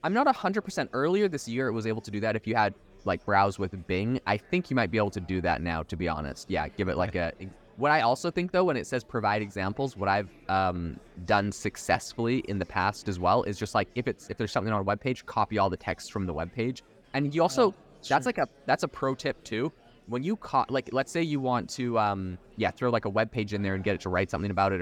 i'm not 100% earlier this year it was able to do that if you had like browse with bing i think you might be able to do that now to be honest yeah give it like yeah. a ex- what i also think though when it says provide examples what i've um, done successfully in the past as well is just like if it's if there's something on a web page copy all the text from the web page and you also yeah, that's true. like a that's a pro tip too when you co- like let's say you want to um yeah throw like a web page in there and get it to write something about it